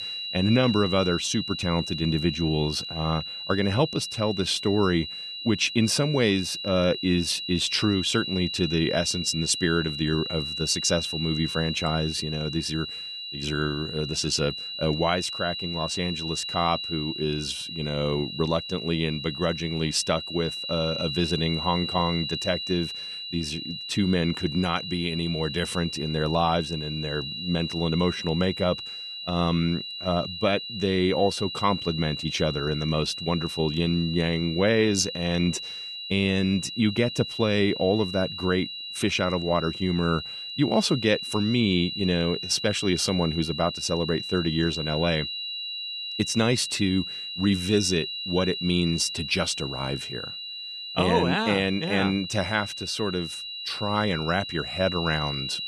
and a number of other super talented individuals uh, are going to help us tell this story which in some ways uh is is true certainly to the essence and the spirit of the of the successful movie franchise you know these are these are. Uh, this is a, a wisecracking Los Angeles cop who is, you know, reluctantly and begrudgingly stuck with uh, a visiting Hong Kong detective. These two men could not be any more different in their lives and in their mental and emotional makeup, um, uh, but they also complement each other in the most wonderful yin yang ways. And and you get to play all of that great. Fish out of water humor. You also get, for me, you know, especially as someone who's about to celebrate 30 years in LA, it's nice to revisit what it means to just arrive here. Oh, wow. And, yeah, and, yeah. and to have to sort of try and wrap your head around